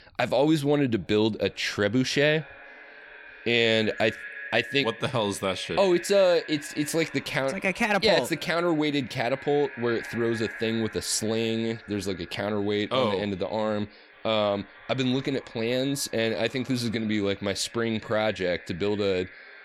I've always wanted to build a trebuchet. And I, th- I think what the hell is that shit? Oh, it's uh, it's it's like the counter, it's like a catapult. Yeah, it's the counterweighted catapult where it throws a thing with a sling. There's like a counterweight oh. on the end of the arm. Um, I've been looking at plans, and I think this is going to be like my spring project to build a,